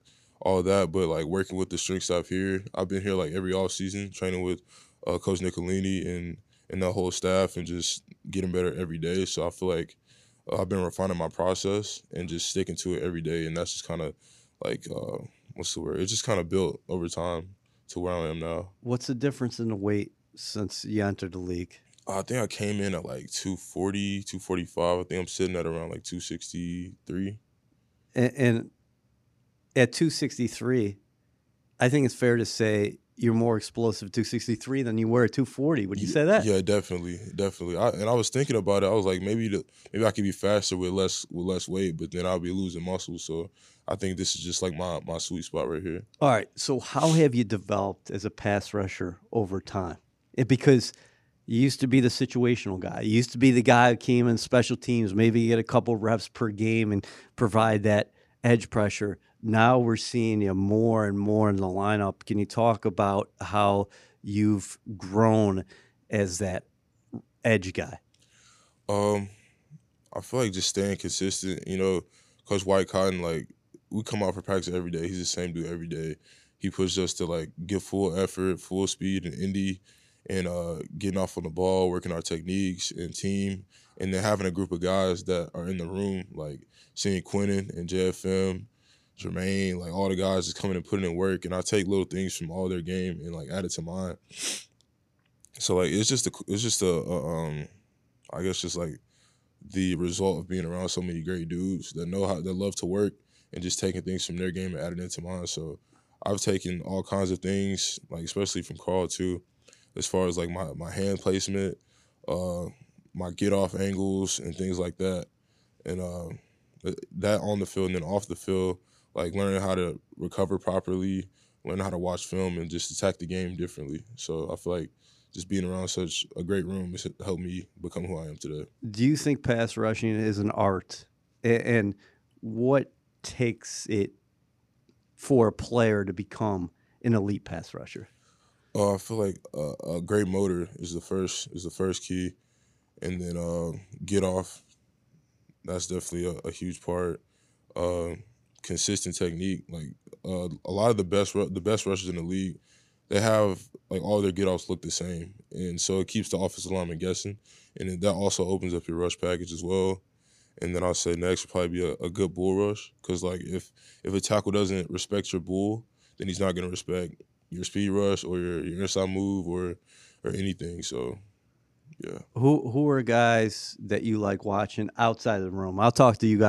all that but like working with the strength staff here i've been here like every off season training with uh, coach nicolini and and the whole staff and just getting better every day so i feel like uh, i've been refining my process and just sticking to it every day and that's just kind of like uh, what's the word it just kind of built over time to where i am now what's the difference in the weight since you entered the league uh, i think i came in at like 240 245 i think i'm sitting at around like 263 and, and at 263 i think it's fair to say you're more explosive at 263 than you were at 240. Would you say that? Yeah, definitely, definitely. I, and I was thinking about it. I was like, maybe the maybe I could be faster with less with less weight, but then I'll be losing muscle. So I think this is just like my my sweet spot right here. All right. So how have you developed as a pass rusher over time? Because you used to be the situational guy. You used to be the guy who came in special teams, maybe you get a couple reps per game, and provide that edge pressure. Now we're seeing you more and more in the lineup. Can you talk about how you've grown as that edge guy? Um, I feel like just staying consistent. You know, Coach White Cotton. Like we come out for practice every day. He's the same dude every day. He pushes us to like get full effort, full speed, and in indie, and uh getting off on the ball, working our techniques and team, and then having a group of guys that are in the room. Like seeing quinn and JFM. Jermaine, like all the guys, just coming and putting in work, and I take little things from all their game and like add it to mine. So like it's just a, it's just a, a, um, I guess just like the result of being around so many great dudes that know how, that love to work, and just taking things from their game and adding it to mine. So, I've taken all kinds of things, like especially from Carl too, as far as like my my hand placement, uh, my get off angles and things like that, and uh, that on the field and then off the field like learning how to recover properly, learn how to watch film and just attack the game differently. So I feel like just being around such a great room has helped me become who I am today. Do you think pass rushing is an art? And what takes it for a player to become an elite pass rusher? Uh, I feel like uh, a great motor is the first is the first key and then uh, get off that's definitely a, a huge part. Uh, Consistent technique, like uh, a lot of the best the best rushers in the league, they have like all their get offs look the same, and so it keeps the office alarm and guessing, and then that also opens up your rush package as well. And then I'll say next would probably be a, a good bull rush, cause like if if a tackle doesn't respect your bull, then he's not gonna respect your speed rush or your, your inside move or or anything. So, yeah. Who who are guys that you like watching outside of the room? I'll talk to you